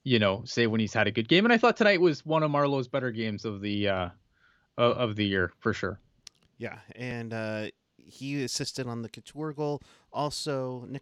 you know, say when he's had a good game. And I thought tonight was one of Marlowe's better games of the uh of the year for sure. Yeah, and uh he assisted on the couture goal. Also